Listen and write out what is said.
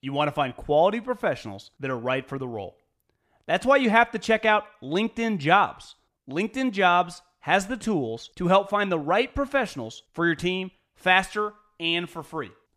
you want to find quality professionals that are right for the role. That's why you have to check out LinkedIn Jobs. LinkedIn Jobs has the tools to help find the right professionals for your team faster and for free.